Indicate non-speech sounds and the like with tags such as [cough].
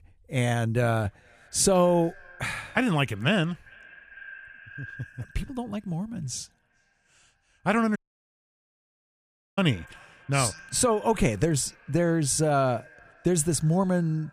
and uh, so [sighs] i didn't like him then [laughs] people don't like mormons i don't understand money no so okay there's there's uh, there's this Mormon